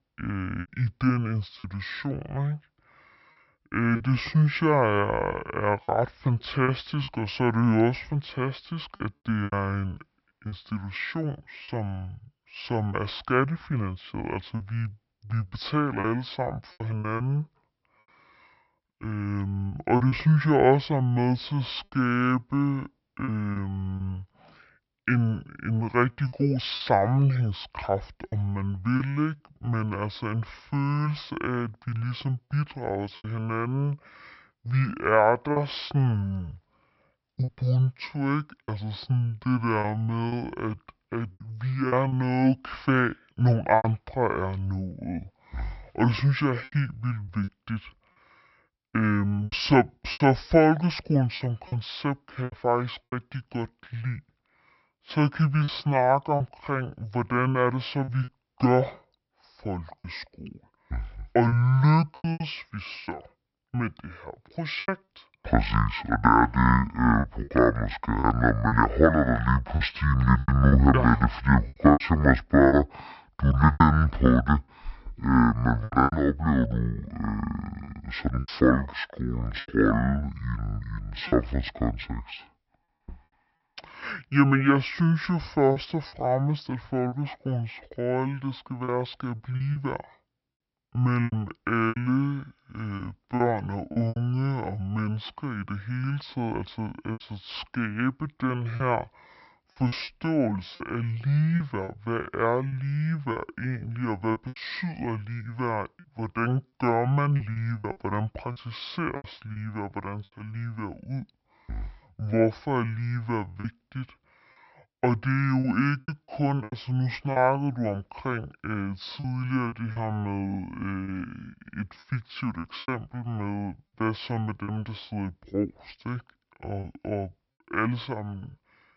øh, i den institution, ikke? Det synes jeg er, er ret fantastisk, og så er det jo også fantastisk, at det er en institution, som, som er skattefinansieret. Altså vi, vi betaler alle sammen for hinanden. Øhm, og det synes jeg også er med til at skabe øhm, en, en rigtig god sammenhængskraft, om man vil, ikke? men altså en følelse af, at vi ligesom bidrager til hinanden. Vi er der sådan Ubuntu, ikke? Altså sådan det der med, at, at vi er noget kvæg, nogle andre er noget. Og det synes jeg er helt vildt vigtigt. Øhm, så, så folkeskolen som koncept kan jeg faktisk rigtig godt lide. Så kan vi snakke omkring, hvordan er det, så vi gør folkeskolen mm-hmm. og lykkedes vi så med det her projekt? Præcis, og det er det programmet skal handle om. Men jeg holder dig lige på stien lidt nu her ja. med det, fordi jeg kunne godt tænke mig at spørge dig. Du er lidt inde på det, men hvordan oplever du sådan folkeskolens rolle i, i en samfundskontekst? Jamen, jeg synes jo først og fremmest at folkeskolens rolle det skal være, skal blive vær mellem alle øh, børn og unge og mennesker i det hele taget. Altså, at altså skabe den her forståelse af ligeværd. Hvad er ligeværd egentlig, og hvad betyder ligeværd? Hvordan gør man ligeværd? Hvordan praktiseres ligeværd? Hvordan ser ligeværd ud? Ja. Hvorfor er ligeværd vigtigt? Og det er jo ikke kun, altså nu snakkede du omkring uh, tidligere det her med uh, et fiktivt eksempel med, hvad så med dem, der sidder i Brogst, ikke? Og, og alle sammen